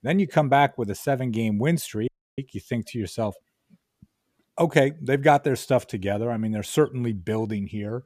Then you come back with a seven game win streak. You think to yourself, okay, they've got their stuff together. I mean, they're certainly building here.